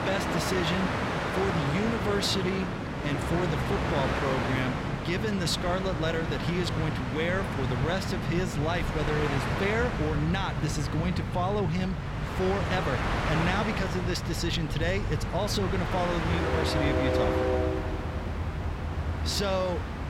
best decision for the university and for the football program, given the scarlet letter that he is going to wear for the rest of his life, whether it is fair or not, this is going to follow him forever. And now, because of this decision today, it's also going to follow the University of Utah forever. So